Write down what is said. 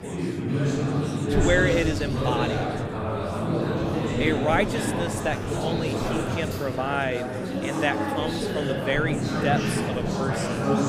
to where it is embodied. A righteousness that only He can provide and that comes from the very depths of a person,